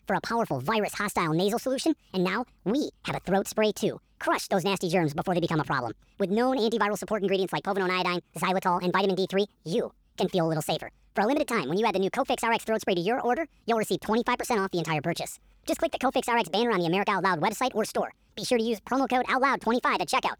for a powerful virus hostile nasal solution, and now we have a throat spray too. Crush those nasty germs before they become a problem. With known antiviral support ingredients like povidone iodine, xylitol, and vitamin D3, you can feel a little safer. For a limited time, when you add the new Cofix RX throat spray to your order, you'll receive 25% off the entire purchase. Just click the Cofix RX banner on the America Out Loud website or store. Be sure to use promo code OUTLOUD25 at checkout.